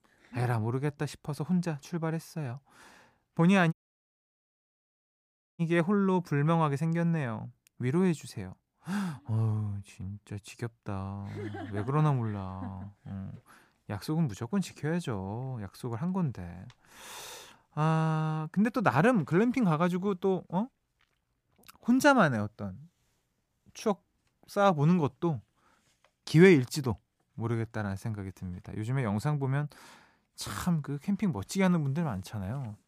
에라 모르겠다 싶어서 혼자 출발했어요. 본의 아니게 홀로 불명하게 생겼네요. 위로해 주세요. 우 어, 진짜 지겹다. 왜 그러나 몰라. 응. 약속은 무조건 지켜야죠. 약속을 한 건데. 아 근데 또 나름 글램핑 가가 지고 또 어? 혼자만의 어떤. 추억 쌓아 보는 것도 기회일지도 모르겠다라는 생각이 듭니다. 요즘에 영상 보면 참그 캠핑 멋지게 하는 분들 많잖아요.